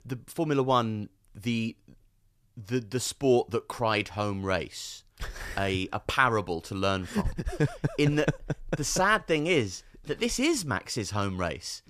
the Formula One the the the sport that cried home race, a a parable to learn from. In the the sad thing is that this is max's home race